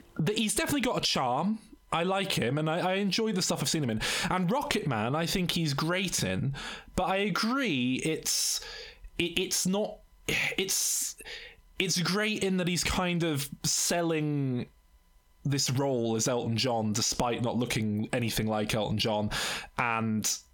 the, he's definitely got a charm. I like him, and I, I enjoy the stuff I've seen him in. And Rocket Man, I think he's great in, but I agree it's it, it's not it's it's great in that he's kind of selling this role as Elton John, despite not looking anything like Elton John, and